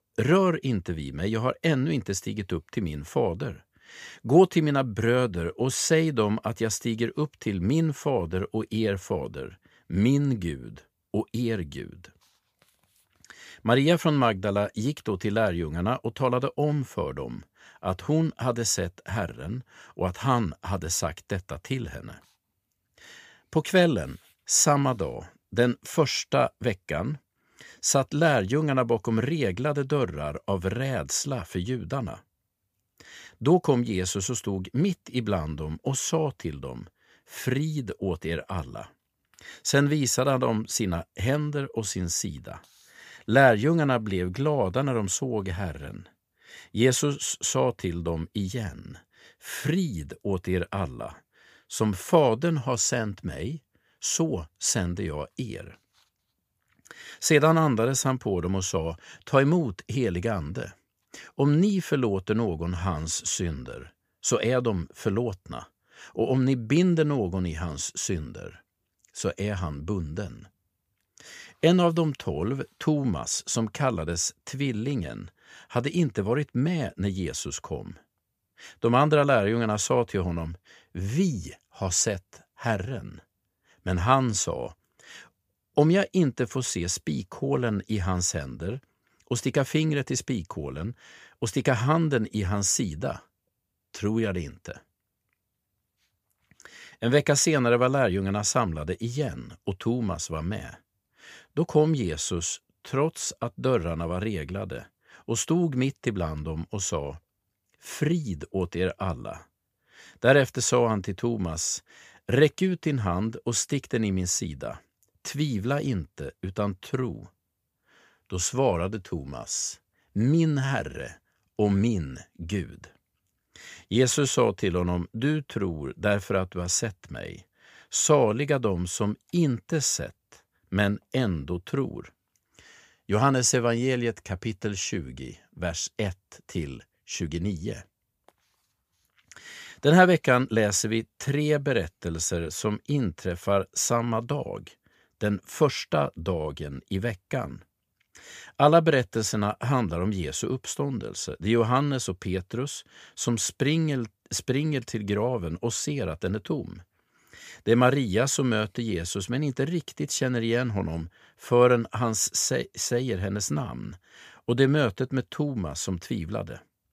Rör inte vid mig, jag har ännu inte stigit upp till min fader. Gå till mina bröder och säg dem att jag stiger upp till min fader och er fader, min Gud och er Gud. Maria från Magdala gick då till lärjungarna och talade om för dem att hon hade sett Herren och att han hade sagt detta till henne. På kvällen samma dag, den första veckan, satt lärjungarna bakom reglade dörrar av rädsla för judarna. Då kom Jesus och stod mitt ibland dem och sa till dem, ”Frid åt er alla.” Sen visade han dem sina händer och sin sida. Lärjungarna blev glada när de såg Herren. Jesus sa till dem igen. ”Frid åt er alla. Som Fadern har sänt mig, så sände jag er.” Sedan andades han på dem och sa, ta emot heligande. Om ni förlåter någon hans synder, så är de förlåtna, och om ni binder någon i hans synder, så är han bunden. En av de tolv, Thomas, som kallades Tvillingen, hade inte varit med när Jesus kom. De andra lärjungarna sa till honom ”Vi har sett Herren”, men han sa, ”Om jag inte får se spikhålen i hans händer och sticka fingret i spikhålen och sticka handen i hans sida, tror jag det inte.” En vecka senare var lärjungarna samlade igen och Thomas var med. Då kom Jesus, trots att dörrarna var reglade, och stod mitt ibland dem och sa Frid åt er alla.” Därefter sa han till Thomas ”Räck ut din hand och stick den i min sida. Tvivla inte, utan tro.” Då svarade Thomas ”Min Herre och min Gud.” Jesus sa till honom, ”Du tror därför att du har sett mig. Saliga de som inte sett men ändå tror. Johannes Evangeliet kapitel 20 vers 1 till 29. Den här veckan läser vi tre berättelser som inträffar samma dag, den första dagen i veckan. Alla berättelserna handlar om Jesu uppståndelse. Det är Johannes och Petrus som springer, springer till graven och ser att den är tom. Det är Maria som möter Jesus men inte riktigt känner igen honom förrän han säger hennes namn och det är mötet med Thomas som tvivlade.